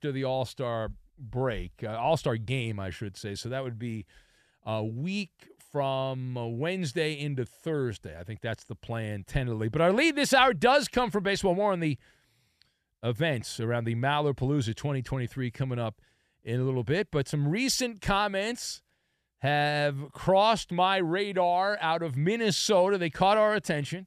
the All Star break, uh, All Star game, I should say. So, that would be a week. From Wednesday into Thursday. I think that's the plan, tentatively. But our lead this hour does come from baseball. More on the events around the Palooza 2023 coming up in a little bit. But some recent comments have crossed my radar out of Minnesota. They caught our attention.